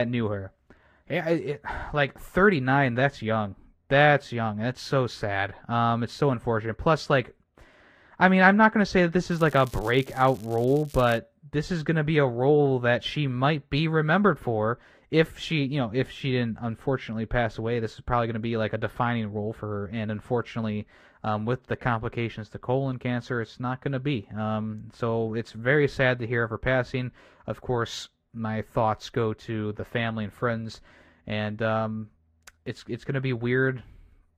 knew her yeah, it, like 39 that's young that's young that's so sad um it's so unfortunate plus like I mean, I'm not going to say that this is like a breakout role, but this is going to be a role that she might be remembered for if she, you know, if she didn't unfortunately pass away. This is probably going to be like a defining role for her. And unfortunately, um, with the complications to colon cancer, it's not going to be. So it's very sad to hear of her passing. Of course, my thoughts go to the family and friends. And um, it's going to be weird.